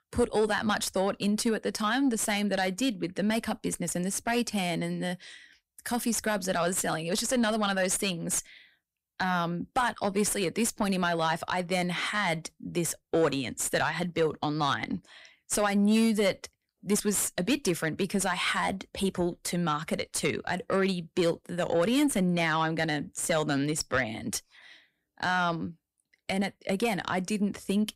put all that much thought into at the time, the same that I did with the makeup business and the spray tan and the coffee scrubs that I was selling. It was just another one of those things. Um, but obviously, at this point in my life, I then had this audience that I had built online. So I knew that. This was a bit different because I had people to market it to. I'd already built the audience and now I'm going to sell them this brand. Um, and it, again, I didn't think